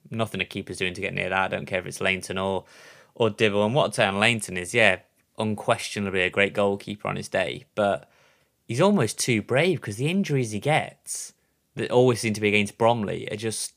Nothing a keeper's doing to get near that. I don't care if it's Layton or or Dibble. And what I turn on Laynton is, yeah, unquestionably a great goalkeeper on his day. But He's almost too brave because the injuries he gets that always seem to be against Bromley are just